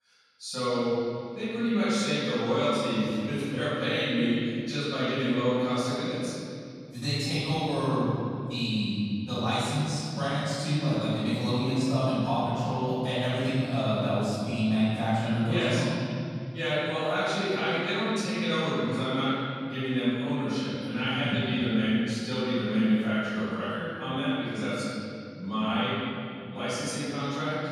so they pretty much saved the royalty that they're paying me just by getting a lower cost of goods did they take over the the licensed brands too like like the nickelodeon stuff and paw patrol everything uh that was being manufactured under co- yes. yeah well actually i they don't take it over because i'm not giving them ownership and i had hmm. to be the man still be the manufacturer of record on that because that's my licensing contract